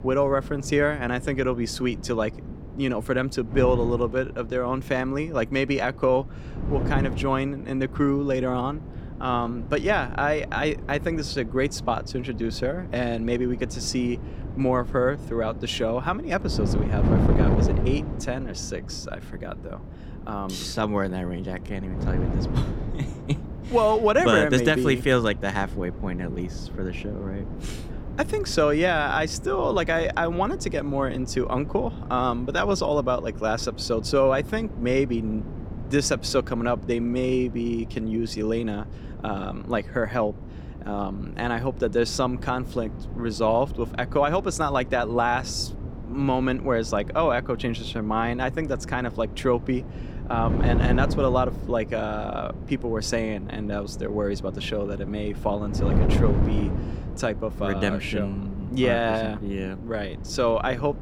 Widow reference here, and I think it'll be sweet to like, you know, for them to build a little bit of their own family. Like maybe Echo will kind of join in the crew later on. Um, but yeah, I, I, I think this is a great spot to introduce her, and maybe we get to see more of her throughout the show. How many episodes do we have? I forgot. Was it eight, ten, or six? I forgot though. Um, Somewhere in that range. I can't even tell you at this point. well, whatever. But it this definitely be. feels like the halfway point, at least for the show, right? I think so, yeah. I still, like, I, I wanted to get more into Uncle, Um, but that was all about, like, last episode. So I think maybe this episode coming up, they maybe can use Elena, um, like, her help. Um, And I hope that there's some conflict resolved with Echo. I hope it's not like that last moment where it's like, oh, Echo changes her mind. I think that's kind of like tropey. Um and and that's what a lot of like uh people were saying and that was their worries about the show that it may fall into like a tropey type of uh, redemption. Yeah uh, yeah. Right. So I hope